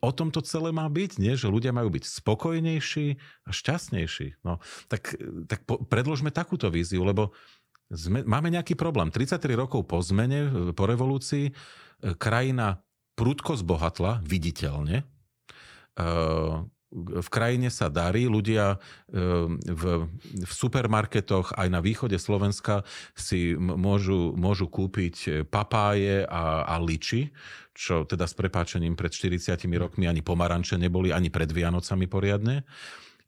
o tom to celé má byť, nie? že ľudia majú byť spokojnejší a šťastnejší. No, tak tak po- predložme takúto víziu, lebo Máme nejaký problém. 33 rokov po zmene, po revolúcii, krajina prudko zbohatla, viditeľne. V krajine sa darí, ľudia v, v supermarketoch aj na východe Slovenska si môžu, môžu kúpiť papáje a, a liči, čo teda s prepáčením, pred 40 rokmi ani pomaranče neboli, ani pred Vianocami poriadne.